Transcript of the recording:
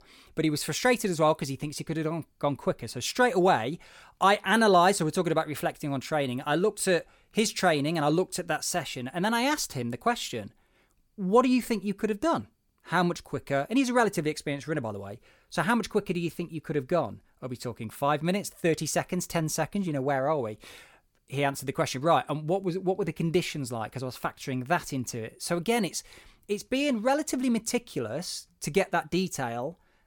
but he was frustrated as well because he thinks he could have gone, gone quicker. So straight away, I analyzed. So we're talking about reflecting on training. I looked at his training and I looked at that session, and then I asked him the question, What do you think you could have done? How much quicker? And he's a relatively experienced runner, by the way. So, how much quicker do you think you could have gone? I'll be talking 5 minutes 30 seconds 10 seconds you know where are we he answered the question right and what was what were the conditions like cuz I was factoring that into it so again it's it's being relatively meticulous to get that detail